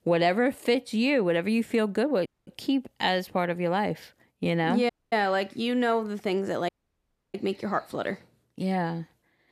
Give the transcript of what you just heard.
whatever fits you whatever you feel good with keep as part of your life you know yeah like you know the things that like make your heart flutter yeah